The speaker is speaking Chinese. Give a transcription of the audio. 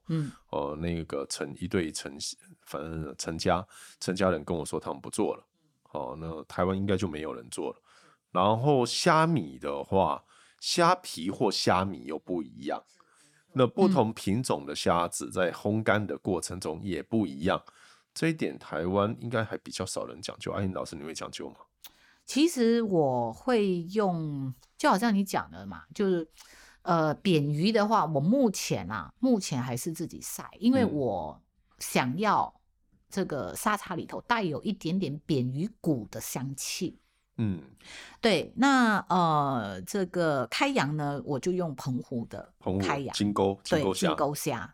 ，嗯，呃那个陈一对陈，反正陈家陈家人跟我说他们不做了，哦，那台湾应该就没有人做了。然后虾米的话，虾皮或虾米又不一样。那不同品种的虾子在烘干的过程中也不一样、嗯，这一点台湾应该还比较少人讲究。嗯、阿英老师，你会讲究吗？其实我会用，就好像你讲的嘛，就是呃扁鱼的话，我目前啊目前还是自己晒，因为我想要这个沙茶里头带有一点点扁鱼骨的香气。嗯，对，那呃，这个开阳呢，我就用澎湖的澎湖开阳金钩，对，金钩虾